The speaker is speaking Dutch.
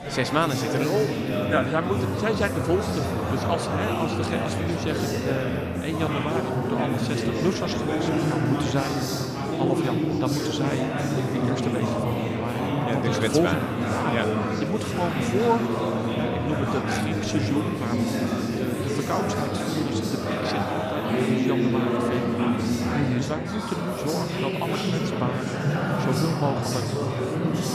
zes maanden zitten erop. Ja, zij, moeten, zij zijn de volgende groep. Dus als, hè, als, de, als we nu zeggen uh, 1 januari moeten alle 60-plussers geweest zijn, dan moeten zij. Half januari, dan moeten zij in de eerste weken van januari. Want ja, dat de is het volgende. Ja, ja. Je moet gewoon voor, eh, ik noem het het griepseizoen, maar bedoel de, de, de verkoudheidsvirussen, de piek zit altijd ergens januari-februari. Mm-hmm. Dus wij moeten nu zorgen dat alle kwetsbaren zoveel mogelijk